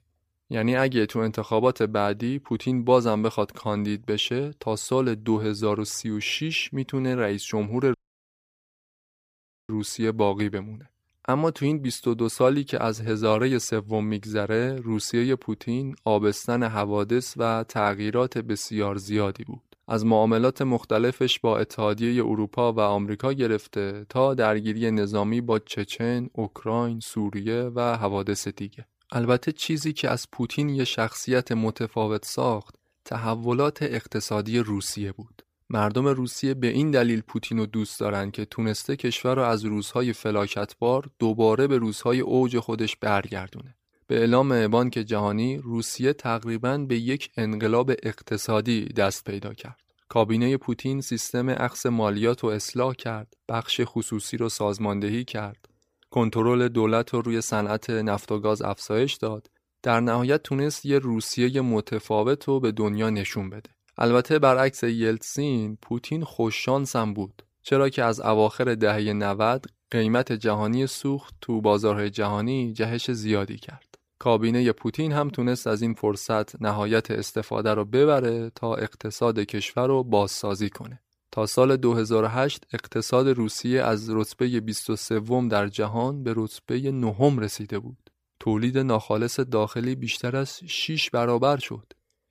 یعنی اگه تو انتخابات بعدی پوتین بازم بخواد کاندید بشه تا سال 2036 میتونه رئیس جمهور روسیه باقی بمونه اما تو این 22 سالی که از هزاره سوم میگذره روسیه پوتین آبستن حوادث و تغییرات بسیار زیادی بود از معاملات مختلفش با اتحادیه اروپا و آمریکا گرفته تا درگیری نظامی با چچن، اوکراین، سوریه و حوادث دیگه البته چیزی که از پوتین یه شخصیت متفاوت ساخت تحولات اقتصادی روسیه بود. مردم روسیه به این دلیل پوتین رو دوست دارن که تونسته کشور رو از روزهای فلاکتبار دوباره به روزهای اوج خودش برگردونه. به اعلام بانک جهانی روسیه تقریبا به یک انقلاب اقتصادی دست پیدا کرد. کابینه پوتین سیستم اخص مالیات و اصلاح کرد، بخش خصوصی رو سازماندهی کرد، کنترل دولت رو روی صنعت نفت و گاز افزایش داد در نهایت تونست یه روسیه متفاوت رو به دنیا نشون بده البته برعکس یلتسین پوتین خوش هم بود چرا که از اواخر دهه 90 قیمت جهانی سوخت تو بازارهای جهانی جهش زیادی کرد کابینه پوتین هم تونست از این فرصت نهایت استفاده رو ببره تا اقتصاد کشور رو بازسازی کنه. تا سال 2008 اقتصاد روسیه از رتبه 23 در جهان به رتبه نهم رسیده بود. تولید ناخالص داخلی بیشتر از 6 برابر شد.